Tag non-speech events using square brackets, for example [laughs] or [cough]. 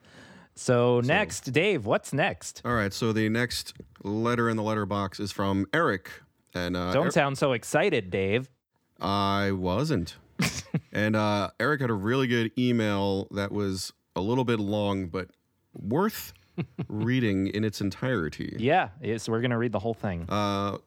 so next so, dave what's next all right so the next letter in the letterbox is from eric and uh, don't er- sound so excited dave i wasn't [laughs] and uh, eric had a really good email that was a little bit long but worth [laughs] reading in its entirety. Yeah, so we're going to read the whole thing. Uh,